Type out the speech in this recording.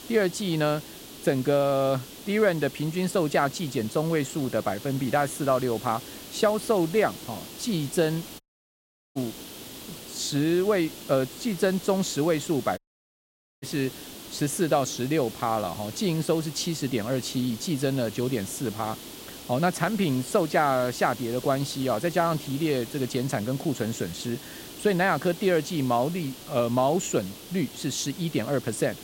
第二季呢，整个。D 润的平均售价计减中位数的百分比大概四到六趴，销售量哈计、哦、增十位呃计增中十位数百概是十四到十六趴了哈，净、哦、营收是七十点二七亿，计增了九点四趴。好，那产品售价下跌的关系啊，再加上提列这个减产跟库存损失，所以南亚科第二季毛利呃毛损率是十一点二 percent，